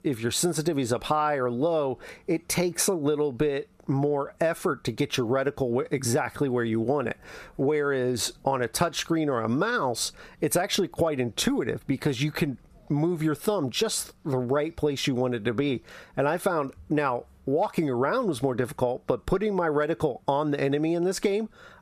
if your sensitivity is up high or low it takes a little bit more effort to get your reticle exactly where you want it whereas on a touchscreen or a mouse it's actually quite intuitive because you can move your thumb just the right place you want it to be and i found now walking around was more difficult but putting my reticle on the enemy in this game